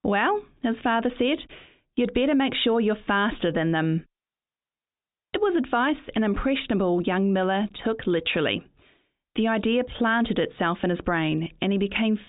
Well, his father said, you'd better make sure you're faster than them. It was advice an impressionable young Miller took literally. The idea planted itself in his brain and he became